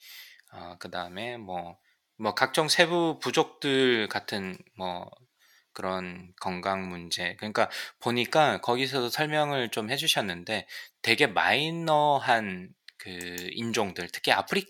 그다음에 뭐뭐 뭐 각종 세부 부족들 같은 뭐 그런 건강 문제 그러니까 보니까 거기서도 설명을 좀해 주셨는데 되게 마이너한 그 인종들 특히